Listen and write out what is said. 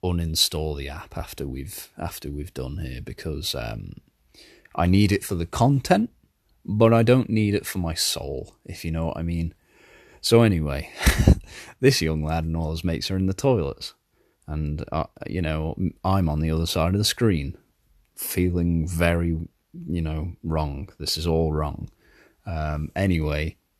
uninstall the app after we've after we've done here because um, I need it for the content. But I don't need it for my soul, if you know what I mean. So anyway, this young lad and all his mates are in the toilets, and uh, you know I'm on the other side of the screen, feeling very, you know, wrong. This is all wrong. Um, anyway,